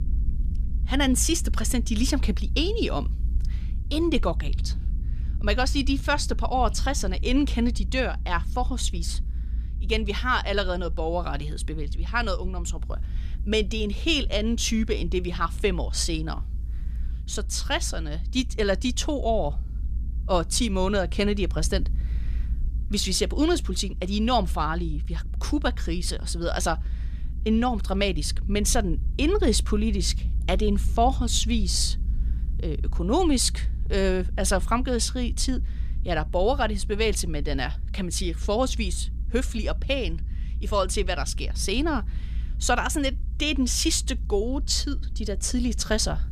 han er den sidste præsident, de ligesom kan blive enige om inden det går galt. Og man kan også sige, at de første par år 60'erne, inden Kennedy dør, er forholdsvis... Igen, vi har allerede noget borgerrettighedsbevægelse, vi har noget ungdomsoprør, men det er en helt anden type, end det vi har fem år senere. Så 60'erne, de, eller de to år og ti måneder, Kennedy er præsident, hvis vi ser på udenrigspolitikken, er de enormt farlige. Vi har kubakrise krise osv., altså enormt dramatisk. Men sådan indrigspolitisk er det en forholdsvis økonomisk Øh, altså fremgivsrig tid, ja, der er borgerrettighedsbevægelse, men den er, kan man sige, forholdsvis høflig og pæn i forhold til, hvad der sker senere. Så der er sådan lidt, det er den sidste gode tid, de der tidlige 60'er,